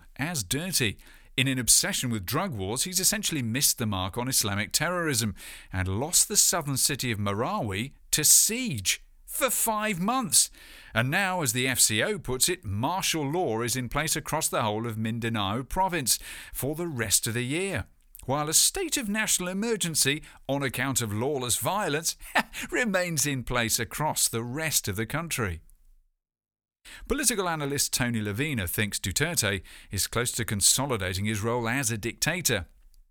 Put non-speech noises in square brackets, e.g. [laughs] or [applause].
as dirty. In an obsession with drug wars, he's essentially missed the mark on Islamic terrorism and lost the southern city of Marawi to siege. For five months. And now, as the FCO puts it, martial law is in place across the whole of Mindanao province for the rest of the year. While a state of national emergency on account of lawless violence [laughs] remains in place across the rest of the country. Political analyst Tony Levina thinks Duterte is close to consolidating his role as a dictator.